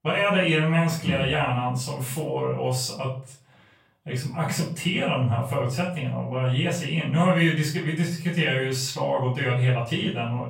Vad är det i den mänskliga mm. hjärnan som får oss att liksom, acceptera de här förutsättningarna och bara ge sig in? Nu har Vi, ju, vi diskuterar ju slag och död hela tiden och,